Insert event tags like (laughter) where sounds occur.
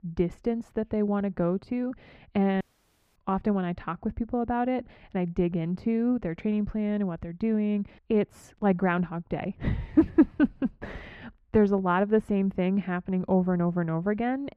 distance that they want to go to and Often, when I talk with people about it and I dig into their training plan and what they're doing, it's like Groundhog Day. (laughs) there's a lot of the same thing happening over and over and over again,